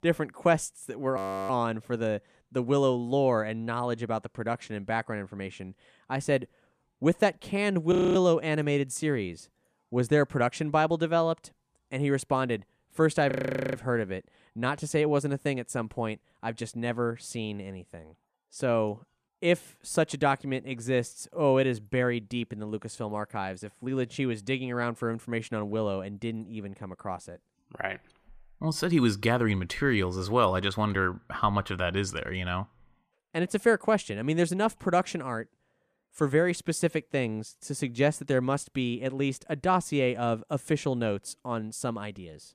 different quests that we're on for the, the Willow lore and knowledge about the production and background information. I said, With that canned Willow animated series, was there a production Bible developed? And he responded, First, I've heard of it. Not to say it wasn't a thing at some point. I've just never seen anything. So, if such a document exists, oh, it is buried deep in the Lucasfilm archives. If Leela Chi was digging around for information on Willow and didn't even come across it. Right. Well, said he was gathering materials as well. I just wonder how much of that is there, you know? And it's a fair question. I mean, there's enough production art for very specific things to suggest that there must be at least a dossier of official notes on some ideas.